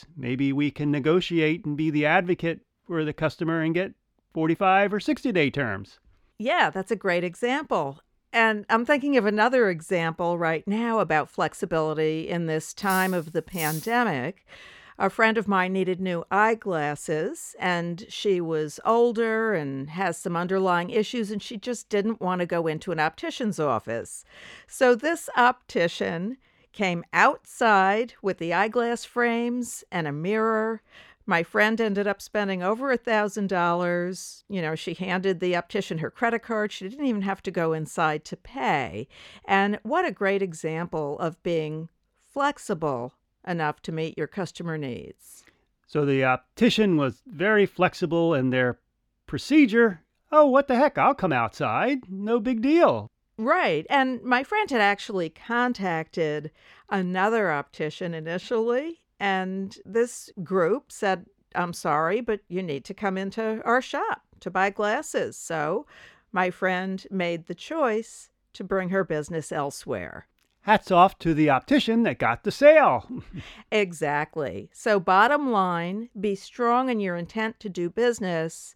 Maybe we can negotiate and be the advocate for the customer and get 45 or 60 day terms. Yeah, that's a great example. And I'm thinking of another example right now about flexibility in this time of the pandemic. A friend of mine needed new eyeglasses, and she was older and has some underlying issues, and she just didn't want to go into an optician's office. So this optician came outside with the eyeglass frames and a mirror my friend ended up spending over a thousand dollars you know she handed the optician her credit card she didn't even have to go inside to pay and what a great example of being flexible enough to meet your customer needs. so the optician was very flexible in their procedure oh what the heck i'll come outside no big deal. right and my friend had actually contacted another optician initially. And this group said, I'm sorry, but you need to come into our shop to buy glasses. So my friend made the choice to bring her business elsewhere. Hats off to the optician that got the sale. exactly. So, bottom line be strong in your intent to do business